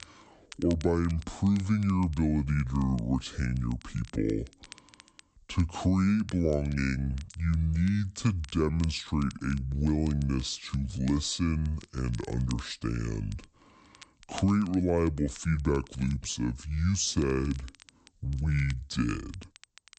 or by improving your ability to retain your people. To create belonging, you need to demonstrate a willingness to listen and understand. Create reliable feedback loops of you said, we did.